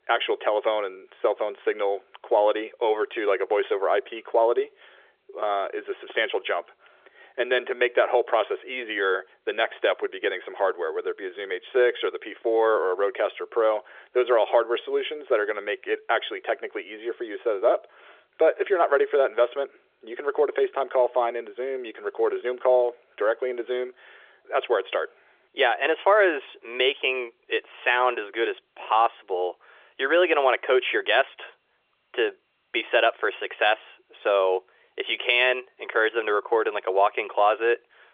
actual telephone and cell phone signal quality over to like a voice over ip quality uh, is a substantial jump and then to make that whole process easier, the next step would be getting some hardware, whether it be a Zoom H6 or the P4 or a Rodecaster Pro. Those are all hardware solutions that are going to make it actually technically easier for you to set it up. But if you're not ready for that investment, you can record a FaceTime call fine into Zoom. You can record a Zoom call directly into Zoom. That's where I'd start. Yeah. And as far as making it sound as good as possible, you're really going to want to coach your guest to be set up for success. So if you can encourage them to record in like a walk-in closet